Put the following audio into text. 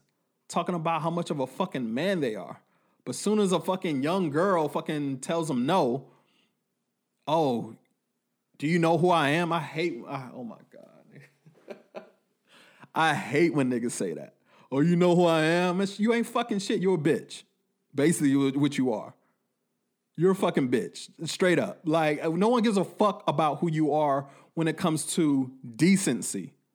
Talking about how much of a fucking man they are. But soon as a fucking young girl fucking tells them no, oh do you know who I am? I hate I, oh my god. I hate when niggas say that. Oh you know who I am? It's, you ain't fucking shit, you're a bitch. Basically what you are. You're a fucking bitch. Straight up. Like no one gives a fuck about who you are when it comes to decency.